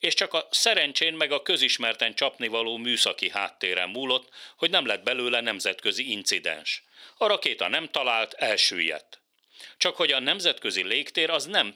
és csak a szerencsén meg a közismerten csapnivaló műszaki háttéren múlott, hogy nem lett belőle nemzetközi incidens. A rakéta nem talált, elsüllyedt. Csak hogy a nemzetközi légtér az nem